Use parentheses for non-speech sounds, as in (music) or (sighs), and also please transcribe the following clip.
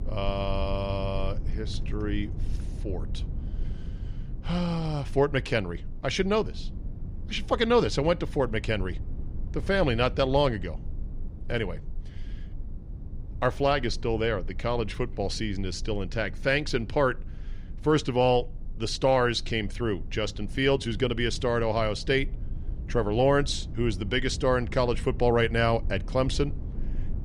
history fort, (sighs) Fort McHenry. I should know this. I should fucking know this. I went to Fort McHenry, the family, not that long ago. Anyway, our flag is still there. The college football season is still intact. Thanks in part. First of all, the stars came through. Justin Fields, who's going to be a star at Ohio State. Trevor Lawrence, who is the biggest star in college football right now at Clemson.